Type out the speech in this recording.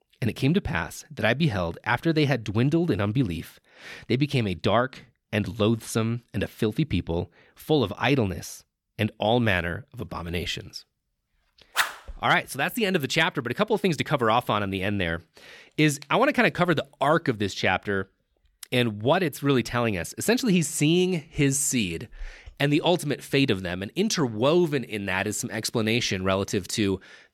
And it came to pass that I beheld, after they had dwindled in unbelief, they became a dark and loathsome and a filthy people, full of idleness and all manner of abominations. All right, so that's the end of the chapter, but a couple of things to cover off on in the end there is I want to kind of cover the arc of this chapter and what it's really telling us. Essentially, he's seeing his seed and the ultimate fate of them, and interwoven in that is some explanation relative to